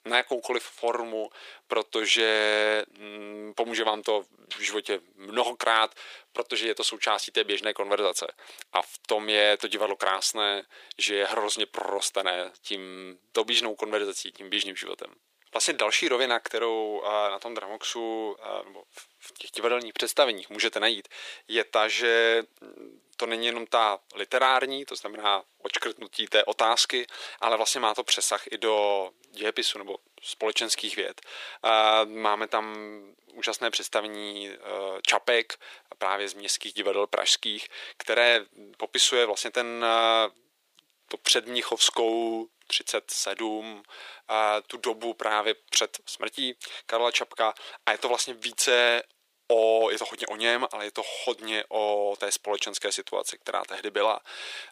Na jakoukoliv formu, protože pomůže vám to v životě mnohokrát, protože je to součástí té běžné konverzace. A v tom je to divadlo krásné, že je hrozně prorostené tím to běžnou konverzací, tím běžným životem. Vlastně další rovina, kterou na tom DRAMOXu, v těch divadelních představeních můžete najít, je ta, že to není jenom ta literární, to znamená očkrtnutí té otázky, ale vlastně má to přesah i do dějepisu nebo společenských věd. Máme tam úžasné představení Čapek právě z městských divadel pražských, které popisuje vlastně ten to předmnichovskou 37 tu dobu právě před smrtí Karla Čapka a je to vlastně více O, je to hodně o něm, ale je to hodně o té společenské situaci, která tehdy byla.